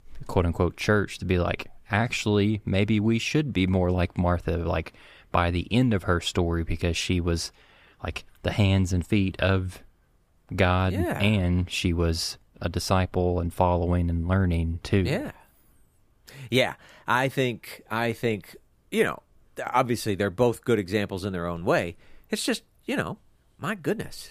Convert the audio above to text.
quote unquote church to be like actually, maybe we should be more like Martha, like by the end of her story because she was like the hands and feet of God yeah. and she was a disciple and following and learning too, yeah, yeah, I think I think you know obviously they're both good examples in their own way it's just you know my goodness